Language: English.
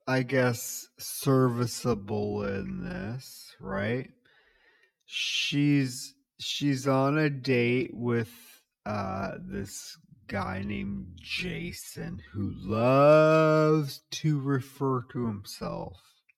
i guess serviceable in this right she's she's on a date with uh, this guy named jason who loves to refer to himself